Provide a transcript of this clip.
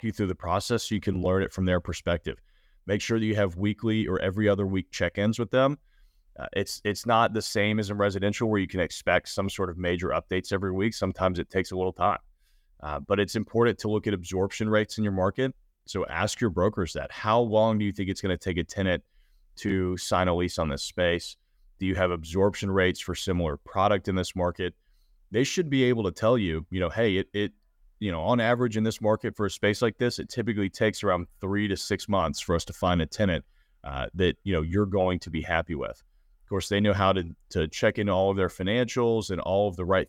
you through the process so you can learn it from their perspective make sure that you have weekly or every other week check-ins with them uh, it's, it's not the same as in residential where you can expect some sort of major updates every week. sometimes it takes a little time. Uh, but it's important to look at absorption rates in your market. So ask your brokers that. how long do you think it's going to take a tenant to sign a lease on this space? Do you have absorption rates for similar product in this market? They should be able to tell you, you know hey, it, it you know on average in this market for a space like this, it typically takes around three to six months for us to find a tenant uh, that you know you're going to be happy with. Course, they know how to, to check in all of their financials and all of the right